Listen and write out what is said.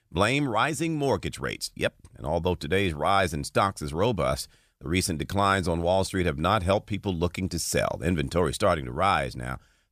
Blame rising mortgage rates. Yep. And although today's rise in stocks is robust, the recent declines on Wall Street have not helped people looking to sell. The inventory is starting to rise now.